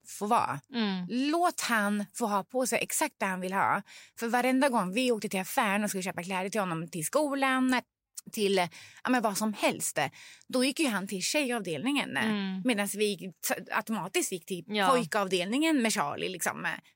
få vara. Mm. Låt han få ha på sig exakt det han vill ha. För Varenda gång vi åkte till affären och skulle köpa kläder till honom till skolan, Till skolan. Ja, vad som helst. Då gick ju han till tjejavdelningen, mm. medan vi automatiskt gick till ja. pojkavdelningen. Charlie liksom.